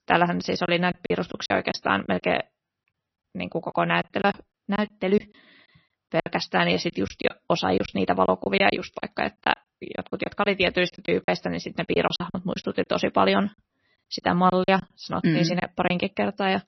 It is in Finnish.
täällähän siis oli näitä piirustuksia oikeastaan melkein niin kuin koko näyttely, näyttely, pelkästään, ja sitten just jo, osa just niitä valokuvia, just vaikka, että jotkut, jotka oli tietyistä tyypeistä, niin sitten ne muistutti tosi paljon sitä mallia, sanottiin mm. sinne parinkin kertaa.